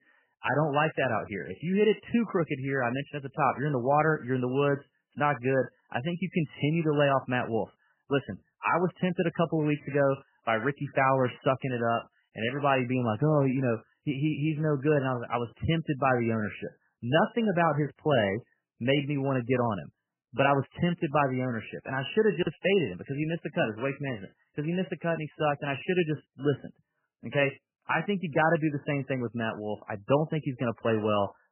i don't like that out here if you hit it too crooked here i mentioned at the top you're in the water you're in the woods it's not good i think you continue to lay off matt wolf listen i was tempted a couple of weeks ago by ricky fowler sucking it up and everybody being like oh you know he, he, he's no good and i was i was tempted by the ownership nothing about his play made me want to get on him but i was tempted by the ownership and i should have just faded him because he missed the cut his was waste management because he missed the cut and he sucked and i should have just listened okay I think you got to do the same thing with Matt Wolf. I don't think he's going to play well.